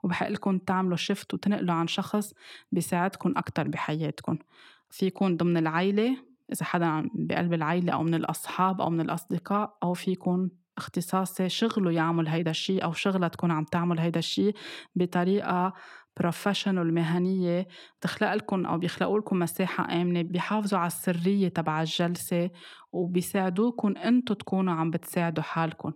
وبحقلكم تعملوا شفت وتنقلوا عن شخص بيساعدكم أكثر بحياتكم. فيكم ضمن العيلة، إذا حدا بقلب العيلة أو من الأصحاب أو من الأصدقاء، أو فيكم اختصاصي شغله يعمل هيدا الشيء أو شغلة تكون عم تعمل هيدا الشيء بطريقة بروفيشنال مهنية بتخلق لكم أو بيخلقوا لكم مساحة آمنة بيحافظوا على السرية تبع الجلسة وبيساعدوكم أنتوا تكونوا عم بتساعدوا حالكم